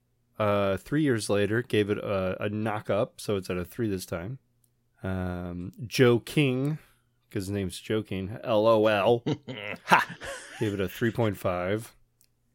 uh, three years later, gave it a, a knock up, so it's at a three this time. Um, Joe King his name's joking lol ha give it a